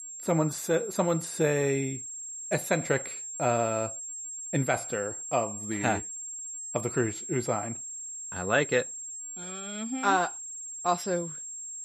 say, someone say eccentric uh, investor of the huh. of the cruise usine. I like it. Mm-hmm. Uh, also,